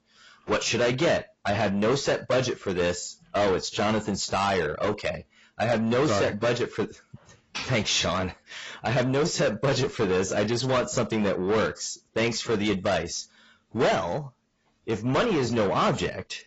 What should I get? I have no set budget for this. Oh, it's Jonathan Steyer. Okay. I have no Sorry. set budget for. Th- Thanks, Sean. I have no set budget for this. I just want something that works. Thanks for the advice. Well, if money is no object,